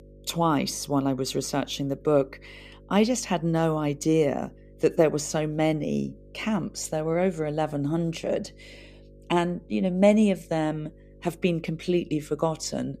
twice while I was researching the book, I just had no idea that there were so many camps. There were over eleven hundred, and you know many of them have been completely forgotten.